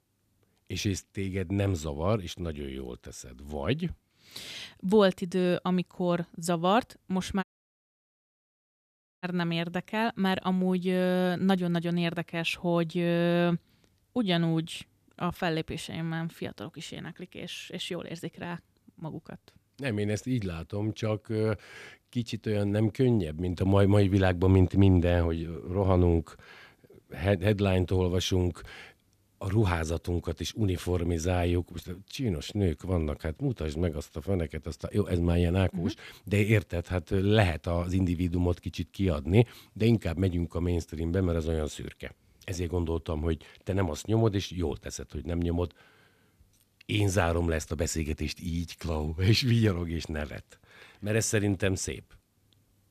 És ez téged nem zavar, és nagyon jól teszed, vagy? Volt idő, amikor zavart, most már nem érdekel, mert amúgy nagyon-nagyon érdekes, hogy ugyanúgy a fellépéseimben fiatalok is éneklik, és, és jól érzik rá magukat. Nem, én ezt így látom, csak kicsit olyan nem könnyebb, mint a mai, mai világban, mint minden, hogy rohanunk, headline-t olvasunk a ruházatunkat is uniformizáljuk, most csinos nők vannak, hát mutasd meg azt a feneket, a... jó, ez már ilyen ákos, mm-hmm. de érted, hát lehet az individumot kicsit kiadni, de inkább megyünk a mainstreambe, mert az olyan szürke. Ezért gondoltam, hogy te nem azt nyomod, és jól teszed, hogy nem nyomod. Én zárom le ezt a beszélgetést így, Klau, és vigyalog és nevet. Mert ez szerintem szép.